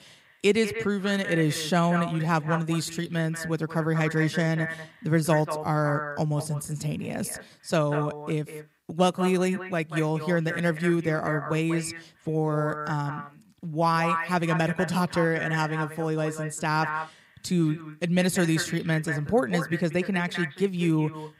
It is proven. It is shown. You'd have one of these treatments with recovery hydration. The results are almost instantaneous. So, if luckily, like you'll hear in the interview, there are ways for um, why having a medical doctor and having a fully licensed staff to administer these treatments is important is because they can actually give you uh,